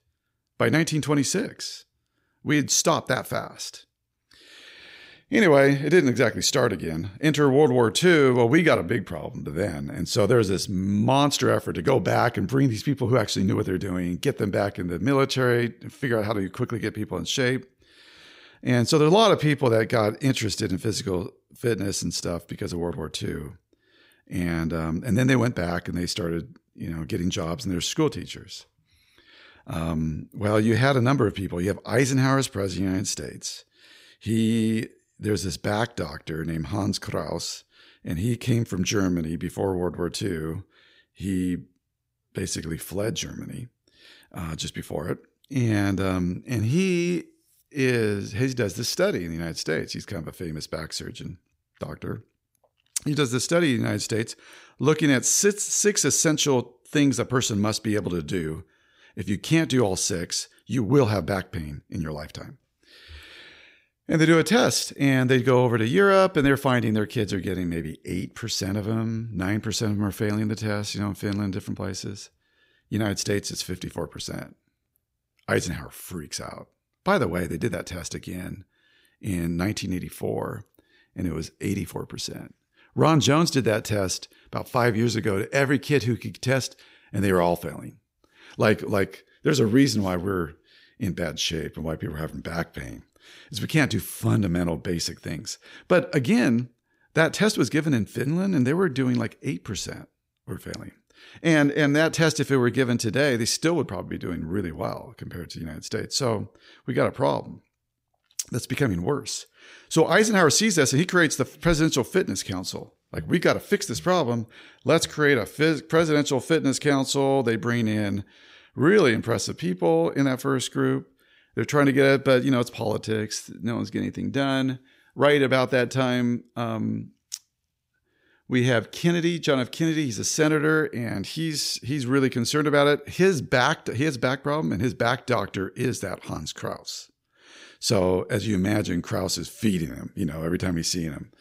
by 1926. We had stopped that fast. Anyway, it didn't exactly start again. Enter World War II. Well, we got a big problem then. And so there's this monster effort to go back and bring these people who actually knew what they're doing, get them back in the military, figure out how to quickly get people in shape. And so there are a lot of people that got interested in physical fitness and stuff because of World War II. And um, and then they went back and they started, you know, getting jobs and they their school teachers. Um, well, you had a number of people. You have Eisenhower as president of the United States. He there's this back doctor named Hans Kraus, and he came from Germany before World War II. He basically fled Germany uh, just before it, and, um, and he is he does this study in the United States. He's kind of a famous back surgeon doctor. He does this study in the United States, looking at six, six essential things a person must be able to do. If you can't do all six, you will have back pain in your lifetime. And they do a test and they go over to Europe and they're finding their kids are getting maybe 8% of them, 9% of them are failing the test, you know, in Finland, different places. United States, it's 54%. Eisenhower freaks out. By the way, they did that test again in 1984 and it was 84%. Ron Jones did that test about five years ago to every kid who could test and they were all failing. Like, like there's a reason why we're in bad shape and why people are having back pain. Is we can't do fundamental basic things. But again, that test was given in Finland, and they were doing like eight percent were failing. And and that test, if it were given today, they still would probably be doing really well compared to the United States. So we got a problem that's becoming worse. So Eisenhower sees this, and he creates the Presidential Fitness Council. Like we got to fix this problem. Let's create a f- Presidential Fitness Council. They bring in really impressive people in that first group they're trying to get it but you know it's politics no one's getting anything done right about that time um, we have kennedy john f kennedy he's a senator and he's he's really concerned about it his back his back problem and his back doctor is that hans krauss so as you imagine krauss is feeding him you know every time he's seeing him